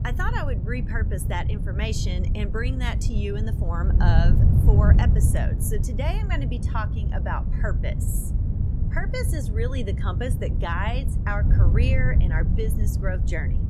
I thought I would repurpose that information and bring that to you in the form of four episodes. So today I'm going to be talking about purpose. Purpose is really the compass that guides our career and our business growth journey.